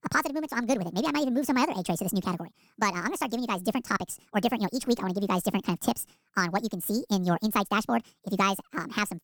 a positive movement. So I'm good with it. Maybe I might even move some of my other a trays to this new category. But uh, I'm gonna start giving you guys different topics or different, you know, each week I want to give you guys different kind of tips on what you can see in your insights dashboard. If you guys um, have some